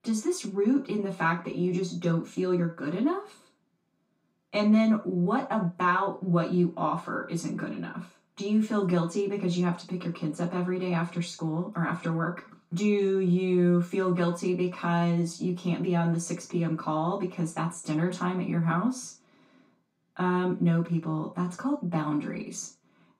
does this root in the fact that you just don't feel you're good enough? And then what about what you offer isn't good enough? Do you feel guilty because you have to pick your kids up every day after school or after work? Do you feel guilty because you can't be on the 6 p.m. call because that's dinner time at your house? Um, no, people, that's called boundaries.